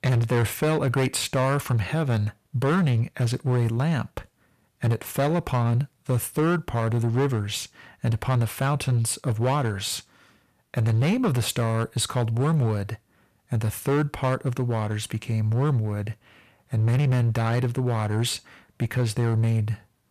and there fell a great star from heaven, burning as it were a lamp, and it fell upon the third part of the rivers and upon the fountains of waters and the name of the star is called wormwood and the third part of the waters became wormwood and many men died of the waters because they were made